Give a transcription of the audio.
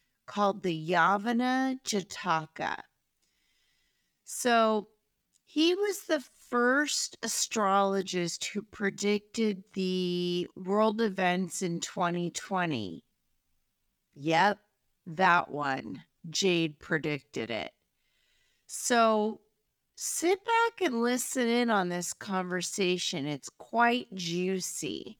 called the Yavana Jataka. So he was the first astrologist who predicted the world events in 2020. Yep. That one, Jade predicted it. So sit back and listen in on this conversation. It's quite juicy.